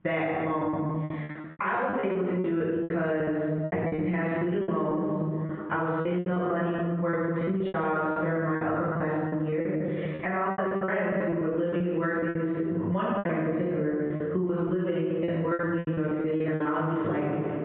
that alone. I was able to do it because I didn't have student loans. I was saving up money working two jobs during my upperclassman years, and I also had friends who were living and working in New. C- One friend in particular who was living and working in New York City and allowed me to like